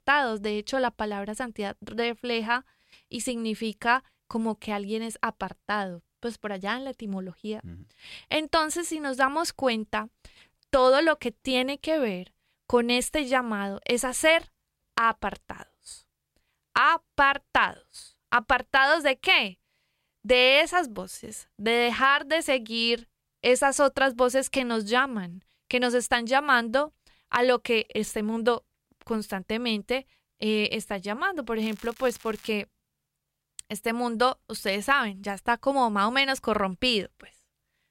De hecho, la palabra santidad refleja y significa como que alguien es apartado, pues por allá en la etimología. Entonces, si nos damos cuenta, todo lo que tiene que ver con este llamado es hacer apartado apartados, apartados de qué, de esas voces, de dejar de seguir esas otras voces que nos llaman, que nos están llamando a lo que este mundo constantemente eh, está llamando, por ejemplo, pues porque este mundo, ustedes saben, ya está como más o menos corrompido, pues,